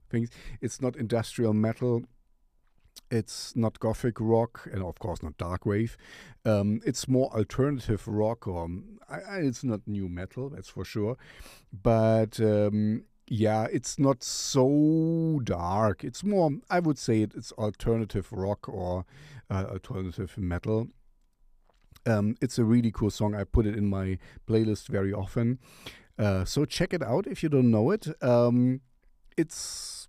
things. It's not industrial metal. It's not gothic rock, and of course, not dark wave. Um, it's more alternative rock, or um, I, I, it's not new metal, that's for sure. But um, yeah, it's not so dark. It's more, I would say, it, it's alternative rock or uh, alternative metal. Um, it's a really cool song. I put it in my playlist very often, uh, so check it out if you don't know it. Um, it's y-